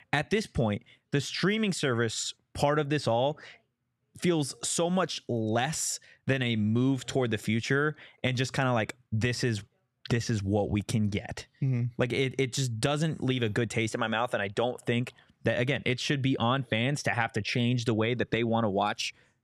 At this point, the streaming service part of this all feels so much less than a move toward the future and just kind of like this is this is what we can get mm-hmm. like it, it just doesn't leave a good taste in my mouth and i don't think that again it should be on fans to have to change the way that they want to watch